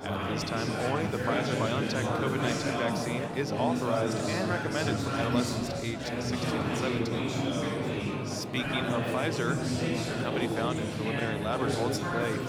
At this time, only the Pfizer BioNTech COVID 19 vaccine is authorized and recommended for adolescents aged 16 and 17. Speaking of Pfizer, the company found in preliminary lab results that a